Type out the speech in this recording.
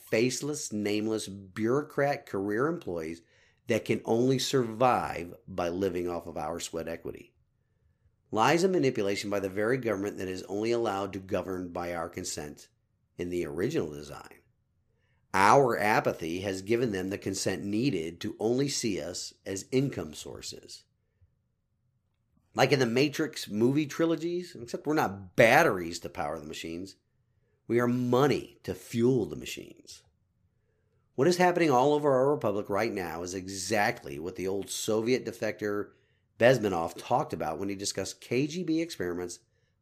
faceless, nameless bureaucrat career employees. That can only survive by living off of our sweat equity. Lies and manipulation by the very government that is only allowed to govern by our consent in the original design. Our apathy has given them the consent needed to only see us as income sources. Like in the Matrix movie trilogies, except we're not batteries to power the machines, we are money to fuel the machines what is happening all over our republic right now is exactly what the old soviet defector besmanov talked about when he discussed kgb experiments